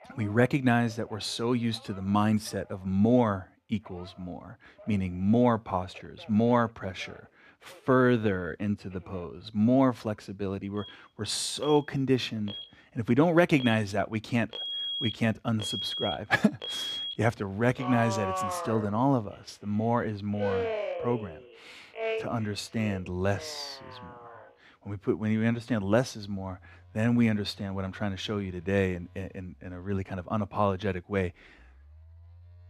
we recognize that we're so used to the mindset of more equals more meaning more postures more pressure further into the pose more flexibility we're, we're so conditioned and if we don't recognize that we can't we can't unsubscribe you have to recognize that it's instilled in all of us the more is more program to understand less is more. When we put, when you understand less is more, then we understand what I'm trying to show you today in, in, in a really kind of unapologetic way.